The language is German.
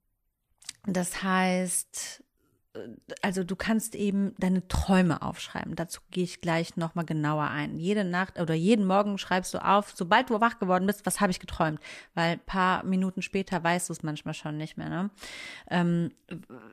Das heißt, also du kannst eben deine Träume aufschreiben. Dazu gehe ich gleich noch mal genauer ein. Jede Nacht oder jeden Morgen schreibst du auf, sobald du wach geworden bist. Was habe ich geträumt? Weil ein paar Minuten später weißt du es manchmal schon nicht mehr. Ne? Ähm,